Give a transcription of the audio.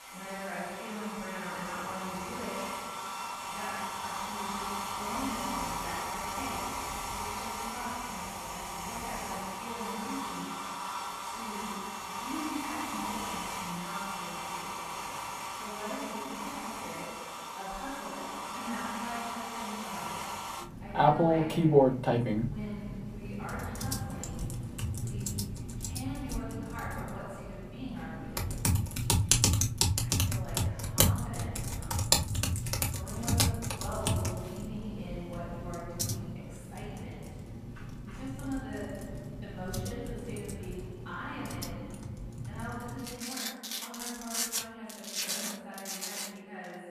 whenever I'm feeling burnout and not wanting to do it, that's a huge just awareness for me that, okay, I could shift some thoughts for myself. I could look at what I'm feeling and thinking to do these actions differently to not be in a state of burnout. So, what is the opposite of hustle then? And that's why I kept saying abundant. I feel like when we aren't hustling, we can be working hard, but what state of being are we in? I feel like confidence comes. Going with the flow, believing in what you are doing, excitement. These are some of the emotions and state of being I am in. And I'll do the same work. I'll record a podcast episode on a Saturday night because